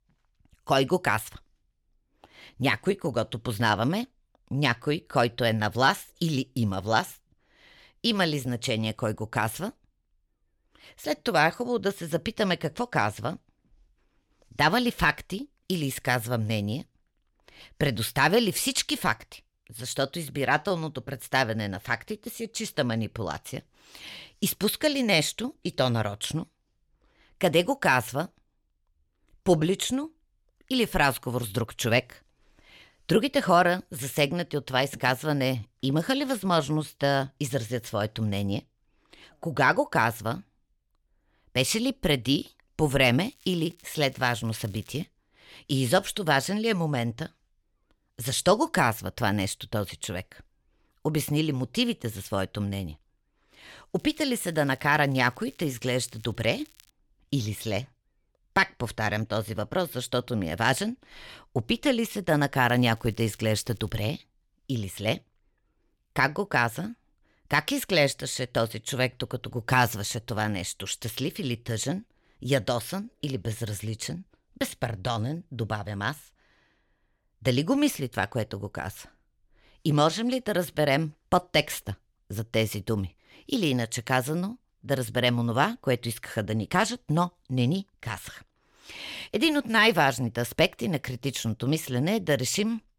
Кой го казва? Някой, когато познаваме, някой, който е на власт или има власт, има ли значение кой го казва? След това е хубаво да се запитаме какво казва, дава ли факти или изказва мнение, предоставя ли всички факти, защото избирателното представяне на фактите си е чиста манипулация, изпуска ли нещо и то нарочно, къде го казва, публично или в разговор с друг човек, Другите хора, засегнати от това изказване, имаха ли възможност да изразят своето мнение? Кога го казва? Беше ли преди, по време или след важно събитие? И изобщо важен ли е момента? Защо го казва това нещо този човек? Обясни ли мотивите за своето мнение? Опита ли се да накара някой да изглежда добре или сле? Пак повтарям този въпрос, защото ми е важен. Опита ли се да накара някой да изглежда добре или зле? Как го каза? Как изглеждаше този човек, докато го казваше това нещо? Щастлив или тъжен? Ядосан или безразличен? Безпардонен? Добавям аз. Дали го мисли това, което го каза? И можем ли да разберем подтекста за тези думи? Или иначе казано. Да разберем онова, което искаха да ни кажат, но не ни казаха. Един от най-важните аспекти на критичното мислене е да решим